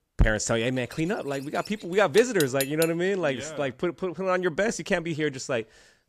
parents tell you, hey man, clean up. Like we got people, we got visitors. Like, you know what I mean? Like, yeah. it's like put put put on your best. You can't be here just like